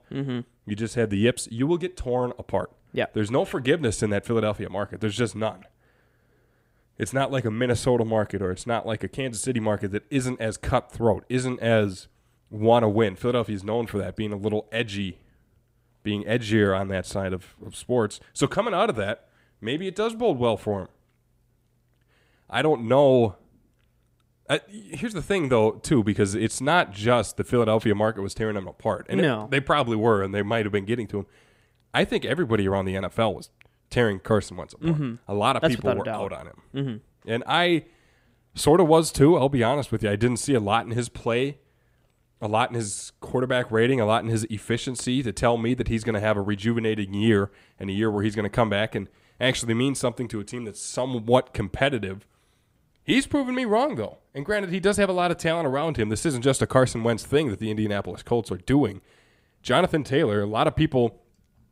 mm-hmm. you just had the yips you will get torn apart yeah there's no forgiveness in that philadelphia market there's just none it's not like a Minnesota market, or it's not like a Kansas City market that isn't as cutthroat, isn't as want to win. Philadelphia's known for that, being a little edgy, being edgier on that side of, of sports. So coming out of that, maybe it does bode well for him. I don't know. I, here's the thing, though, too, because it's not just the Philadelphia market was tearing them apart. And no. it, they probably were, and they might have been getting to them. I think everybody around the NFL was – Tearing Carson Wentz apart. Mm-hmm. A lot of that's people were out on him. Mm-hmm. And I sort of was too. I'll be honest with you. I didn't see a lot in his play, a lot in his quarterback rating, a lot in his efficiency to tell me that he's going to have a rejuvenating year and a year where he's going to come back and actually mean something to a team that's somewhat competitive. He's proven me wrong, though. And granted, he does have a lot of talent around him. This isn't just a Carson Wentz thing that the Indianapolis Colts are doing. Jonathan Taylor, a lot of people